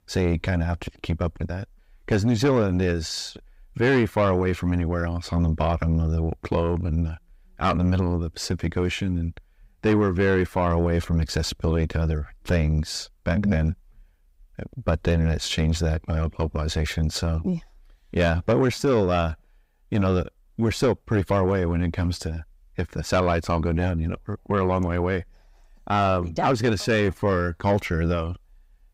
So you kind of have to keep up with that. Because New Zealand is very far away from anywhere else on the bottom of the globe and out in the middle of the Pacific Ocean and they were very far away from accessibility to other things back mm-hmm. then. But the Internet's changed that by globalization. So, yeah. yeah. But we're still, uh, you know, the, we're still pretty far away when it comes to if the satellites all go down, you know, we're, we're a long way away. Um, exactly. I was going to say for culture, though,